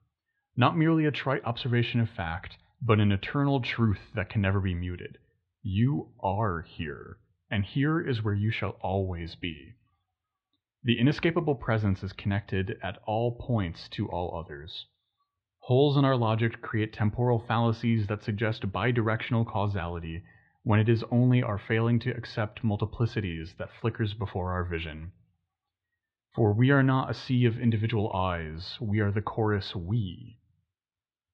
Not merely a trite observation of fact, but an eternal truth that can never be muted. You are here, and here is where you shall always be. The inescapable presence is connected at all points to all others. Holes in our logic create temporal fallacies that suggest bi directional causality when it is only our failing to accept multiplicities that flickers before our vision. For we are not a sea of individual eyes, we are the chorus we.